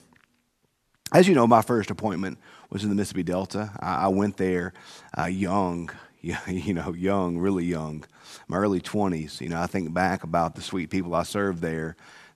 As you know, my first appointment was in the Mississippi Delta. I, I went there uh, young, y- you know, young, really young, my early twenties. You know, I think back about the sweet people I served there.